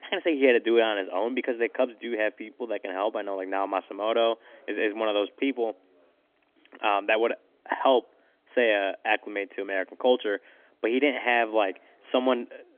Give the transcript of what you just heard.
not going to say he had to do it on his own because the Cubs do have people that can help. I know, like, now Masamoto is, is one of those people um, that would help, say, uh, acclimate to American culture. But he didn't have, like, someone